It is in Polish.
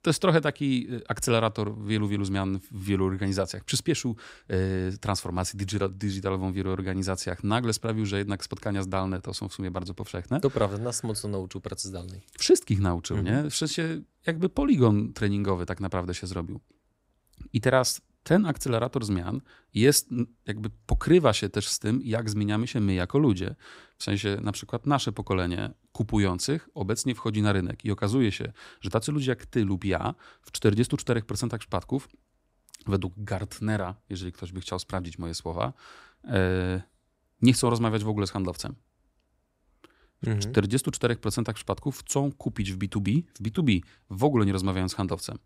To jest trochę taki akcelerator wielu, wielu zmian w wielu organizacjach. Przyspieszył y, transformację digital, digitalową w wielu organizacjach. Nagle sprawił, że jednak spotkania zdalne to są w sumie bardzo powszechne. To prawda, nas mocno nauczył pracy zdalnej. Wszystkich nauczył, mhm. nie? Wszyscy jakby poligon treningowy tak naprawdę się zrobił. I teraz ten akcelerator zmian jest jakby pokrywa się też z tym jak zmieniamy się my jako ludzie. W sensie na przykład nasze pokolenie kupujących obecnie wchodzi na rynek i okazuje się, że tacy ludzie jak ty lub ja w 44% przypadków według Gartnera, jeżeli ktoś by chciał sprawdzić moje słowa, e, nie chcą rozmawiać w ogóle z handlowcem. W mhm. 44% przypadków chcą kupić w B2B, w B2B, w ogóle nie rozmawiając z handlowcem.